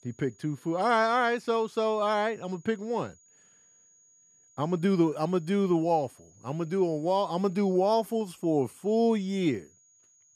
He picked two food. All right, all right. So, so all right, I'm gonna pick one. I'm gonna do the I'ma do the waffle. I'm gonna do a wall, I'm gonna do waffles for a full year.